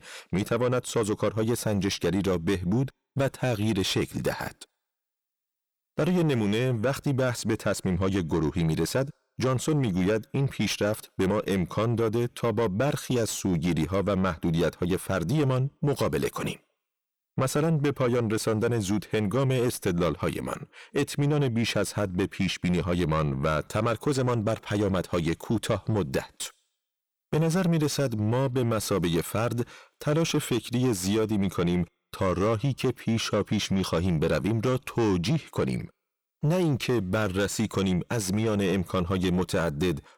می تواند سازوکارهای سنجشگری را بهبود و تغییر شکل دهد. برای نمونه وقتی بحث به تصمیمهای های گروهی می رسد، جانسون میگوید این پیشرفت به ما امکان داده تا با برخی از سوگیری ها و محدودیت های فردیمان مقابله کنیم. مثلا به پایان رساندن زود هنگام استدلال من، اطمینان بیش از حد به پیش من و تمرکز من بر پیامدهای های کوتاه مدت. به نظر می رسد ما به مسابه فرد تلاش فکری زیادی می کنیم تا راهی که پیشاپیش پیش می خواهیم برویم را توجیه کنیم. نه اینکه بررسی کنیم از میان امکانهای متعدد